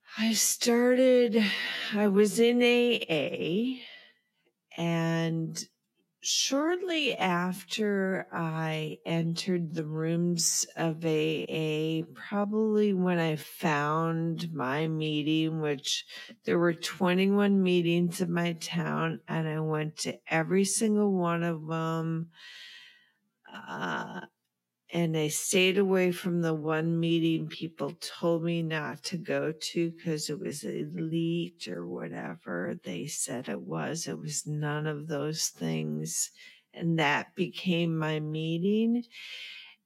I started. I was in AA, and shortly after I entered the rooms of AA, probably when I found my meeting, which there were 21 meetings in my town, and I went to every single one of them. Uh, and I stayed away from the one meeting people told me not to go to because it was elite or whatever they said it was. It was none of those things, and that became my meeting.